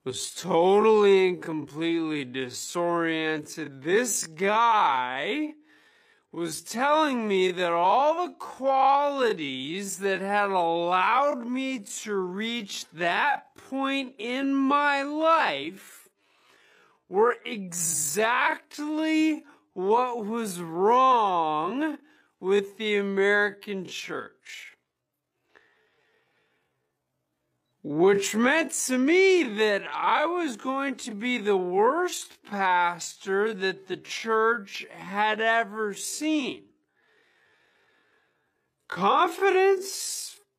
was totally and completely disoriented this guy was telling me that all the qualities that had allowed me to reach that point in my life were exactly what was wrong with the american church which meant to me that i was going to be the worst pastor that the church had ever seen confidence